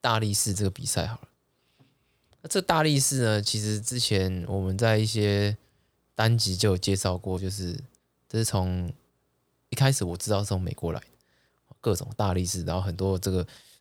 大力士这个比赛好了。那这大力士呢？其实之前我们在一些单集就有介绍过，就是这是从一开始我知道是从美国来的，各种大力士，然后很多这个